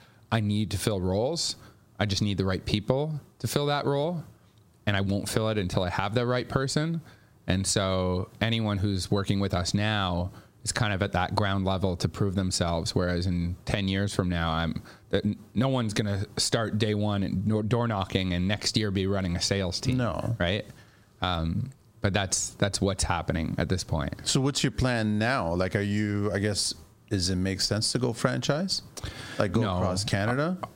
I need to fill roles. I just need the right people to fill that role. And I won't fill it until I have the right person. And so, anyone who's working with us now is kind of at that ground level to prove themselves. Whereas in ten years from now, I'm uh, no one's going to start day one and door knocking, and next year be running a sales team. No, right? Um, but that's that's what's happening at this point. So, what's your plan now? Like, are you? I guess, is it make sense to go franchise? Like, go no. across Canada?